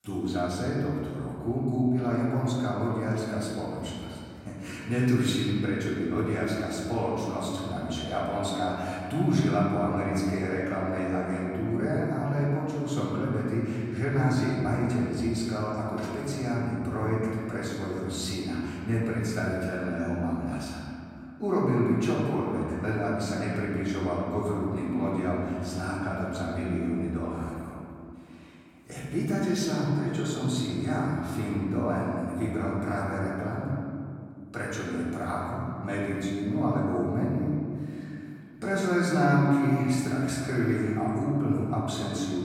Tu zase, tohto roku, kúpila japonská lodiarská spoločnosť. Netuším, prečo by lodiarská spoločnosť, navyše japonská, túžila po americkej reklamnej agentúre, ale počul som klebety, že nás jej majiteľ získal ako špeciálny projekt pre svojho syna, nepredstaviteľného mamľasa. Urobil by čokoľvek, len aby sa nepribližoval gozrutným lodiam s nákladom za milióny dolárov. Pýtate sa, prečo som si ja, Finn Dolan, vybral práve reklamu? Prečo nie právo, medicínu alebo umenie? Pre zlé známky, strach z krvi a úplnú absenciu